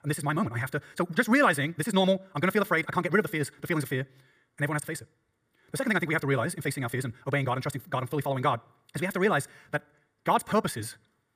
And this is my moment. I have to. So just realizing this is normal, I'm going to feel afraid, I can't get rid of the fears, the feelings of fear, and everyone has to face it. The second thing I think we have to realize in facing our fears and obeying God and trusting God and fully following God is we have to realize that God's purposes